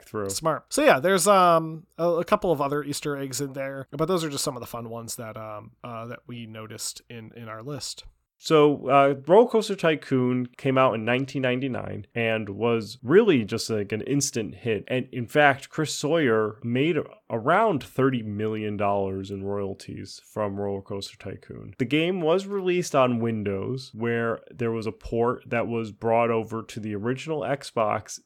through smart so yeah there's um, a, a couple of other Easter eggs in there but those are just some of the fun ones that um, uh, that we noticed in in our list. So, uh, Roller Coaster Tycoon came out in 1999 and was really just like an instant hit. And in fact, Chris Sawyer made around $30 million in royalties from Roller Coaster Tycoon. The game was released on Windows, where there was a port that was brought over to the original Xbox